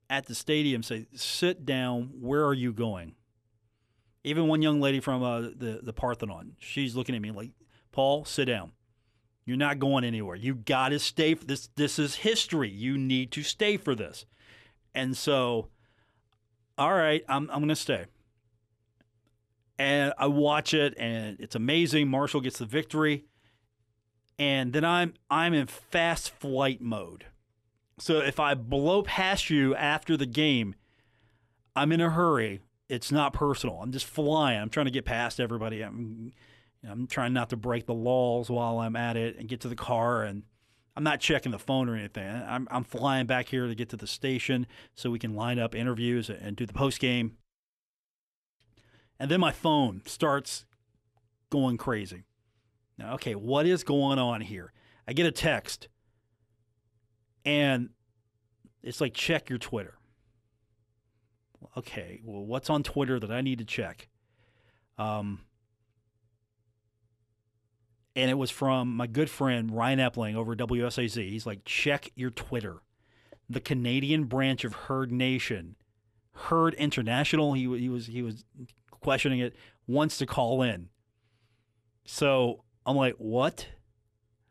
at the stadium say sit down, where are you going? Even one young lady from uh, the the Parthenon. She's looking at me like, "Paul, sit down. You're not going anywhere. You got to stay for this this is history. You need to stay for this." And so alright I'm I'm going to stay. And I watch it and it's amazing. Marshall gets the victory. And then I'm, I'm in fast flight mode. So if I blow past you after the game, I'm in a hurry. It's not personal. I'm just flying. I'm trying to get past everybody. I'm, I'm trying not to break the laws while I'm at it and get to the car. And I'm not checking the phone or anything. I'm, I'm flying back here to get to the station so we can line up interviews and do the post game. And then my phone starts going crazy. Now, okay, what is going on here? I get a text, and it's like, check your Twitter. Okay, well, what's on Twitter that I need to check? Um, and it was from my good friend, Ryan Epling, over at WSAZ. He's like, check your Twitter. The Canadian branch of Herd Nation, Herd International, he, he was he – was, questioning it, wants to call in. So I'm like, what?